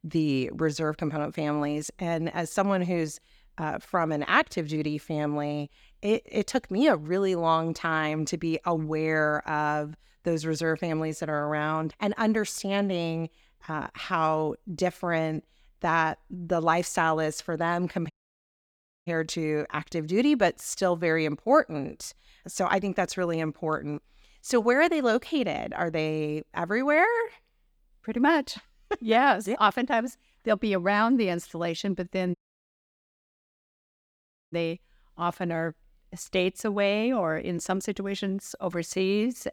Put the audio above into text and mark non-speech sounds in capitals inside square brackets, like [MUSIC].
the reserve component families. And as someone who's uh, from an active duty family, it, it took me a really long time to be aware of those reserve families that are around and understanding uh, how different that the lifestyle is for them compared to active duty, but still very important. So, I think that's really important. So, where are they located? Are they everywhere? Pretty much. Yes. [LAUGHS] yeah. Oftentimes they'll be around the installation, but then they often are states away or in some situations overseas